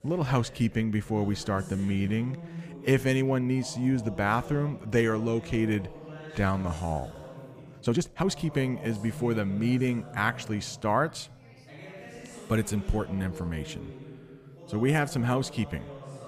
A little housekeeping before we start the meeting. If anyone needs to use the bathroom, they are located down the hall. So, just housekeeping is before the meeting actually starts, but it's important information. So, we have some housekeeping